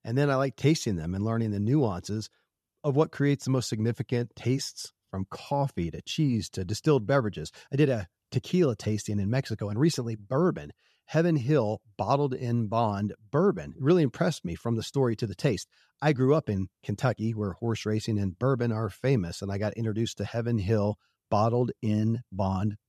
and then I like tasting them and learning the nuances of what creates the most significant tastes from coffee to cheese to distilled beverages. I did a tequila tasting in Mexico and recently bourbon Heaven Hill Bottled in Bond bourbon it really impressed me from the story to the taste. I grew up in Kentucky where horse racing and bourbon are famous and I got introduced to Heaven Hill Bottled in Bond